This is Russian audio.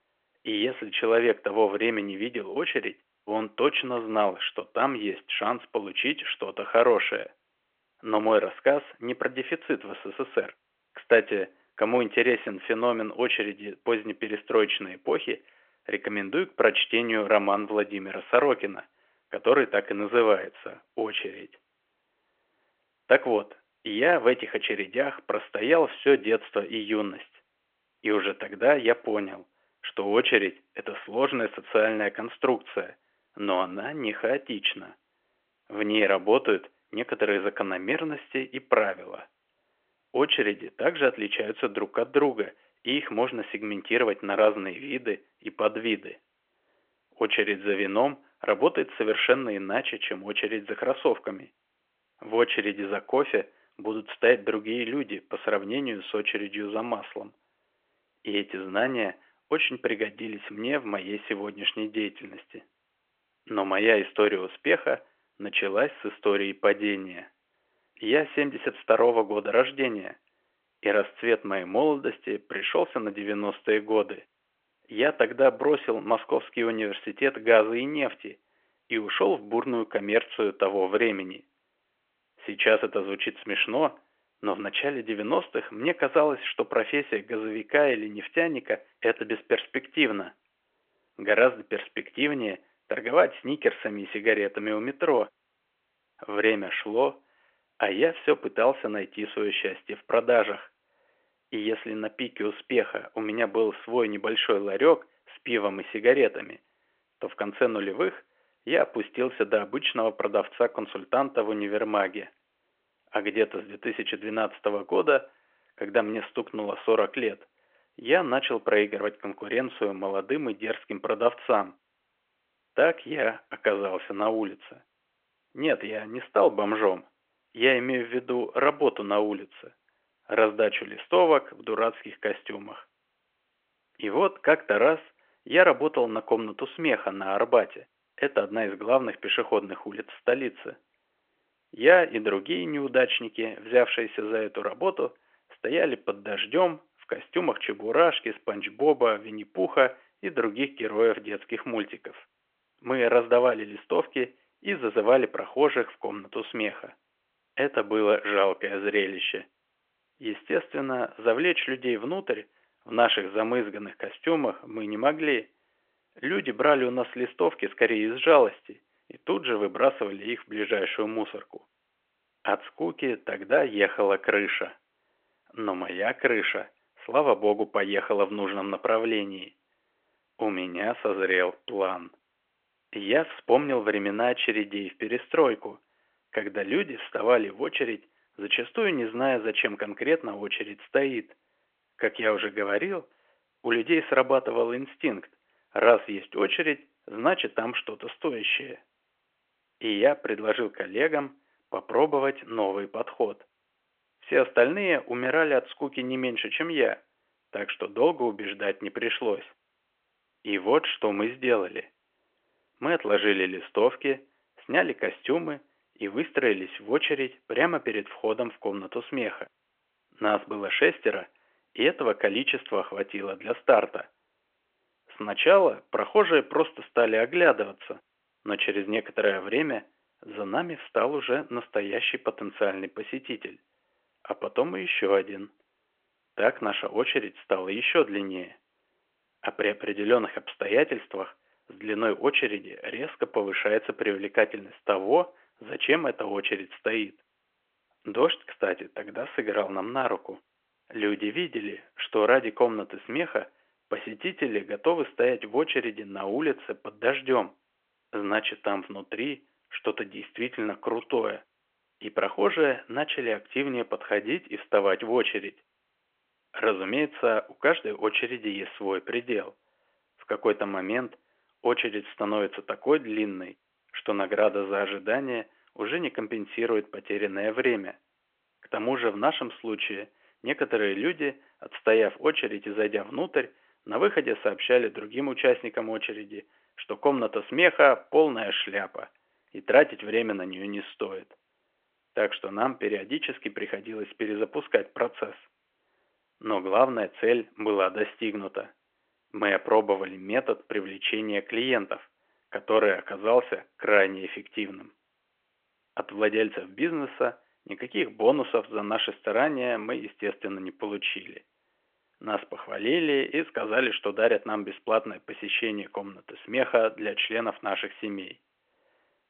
И если человек того времени видел очередь, он точно знал, что там есть шанс получить что-то хорошее. Но мой рассказ не про дефицит в СССР. Кстати, кому интересен феномен очереди позднеперестроечной эпохи, рекомендую к прочтению роман Владимира Сорокина который так и называется очередь. Так вот, я в этих очередях простоял все детство и юность. И уже тогда я понял, что очередь это сложная социальная конструкция, но она не хаотична. В ней работают некоторые закономерности и правила. Очереди также отличаются друг от друга, и их можно сегментировать на разные виды и подвиды. Очередь за вином. Работает совершенно иначе, чем очередь за кроссовками. В очереди за кофе будут стоять другие люди по сравнению с очередью за маслом, и эти знания очень пригодились мне в моей сегодняшней деятельности. Но моя история успеха началась с истории падения. Я 72 года рождения, и расцвет моей молодости пришелся на 90-е годы. Я тогда бросил Московский университет газа и нефти и ушел в бурную коммерцию того времени. Сейчас это звучит смешно, но в начале 90-х мне казалось, что профессия газовика или нефтяника это бесперспективно. Гораздо перспективнее торговать сникерсами и сигаретами у метро. Время шло, а я все пытался найти свое счастье в продажах. И если на пике успеха у меня был свой небольшой ларек с пивом и сигаретами, то в конце нулевых я опустился до обычного продавца-консультанта в универмаге. А где-то с 2012 года, когда мне стукнуло 40 лет, я начал проигрывать конкуренцию молодым и дерзким продавцам. Так я оказался на улице. Нет, я не стал бомжом. Я имею в виду работу на улице раздачу листовок в дурацких костюмах. И вот как-то раз я работал на комнату смеха на Арбате. Это одна из главных пешеходных улиц столицы. Я и другие неудачники, взявшиеся за эту работу, стояли под дождем в костюмах Чебурашки, Спанч Боба, Винни Пуха и других героев детских мультиков. Мы раздавали листовки и зазывали прохожих в комнату смеха. Это было жалкое зрелище. Естественно, завлечь людей внутрь в наших замызганных костюмах мы не могли. Люди брали у нас листовки скорее из жалости и тут же выбрасывали их в ближайшую мусорку. От скуки тогда ехала крыша. Но моя крыша, слава богу, поехала в нужном направлении. У меня созрел план. Я вспомнил времена очередей в перестройку, когда люди вставали в очередь зачастую не зная, зачем конкретно очередь стоит. Как я уже говорил, у людей срабатывал инстинкт. Раз есть очередь, значит там что-то стоящее. И я предложил коллегам попробовать новый подход. Все остальные умирали от скуки не меньше, чем я, так что долго убеждать не пришлось. И вот что мы сделали. Мы отложили листовки, сняли костюмы и выстроились в очередь прямо перед входом в комнату смеха. Нас было шестеро, и этого количества хватило для старта. Сначала прохожие просто стали оглядываться, но через некоторое время за нами встал уже настоящий потенциальный посетитель. А потом и еще один. Так наша очередь стала еще длиннее. А при определенных обстоятельствах с длиной очереди резко повышается привлекательность того, Зачем эта очередь стоит? Дождь, кстати, тогда сыграл нам на руку. Люди видели, что ради комнаты смеха посетители готовы стоять в очереди на улице под дождем. Значит, там внутри что-то действительно крутое. И прохожие начали активнее подходить и вставать в очередь. Разумеется, у каждой очереди есть свой предел. В какой-то момент очередь становится такой длинной, что награда за ожидание, уже не компенсирует потерянное время. К тому же, в нашем случае, некоторые люди, отстояв очередь и зайдя внутрь, на выходе сообщали другим участникам очереди, что комната смеха полная шляпа, и тратить время на нее не стоит. Так что нам периодически приходилось перезапускать процесс. Но главная цель была достигнута. Мы опробовали метод привлечения клиентов, который оказался крайне эффективным от владельцев бизнеса, никаких бонусов за наши старания мы, естественно, не получили. Нас похвалили и сказали, что дарят нам бесплатное посещение комнаты смеха для членов наших семей.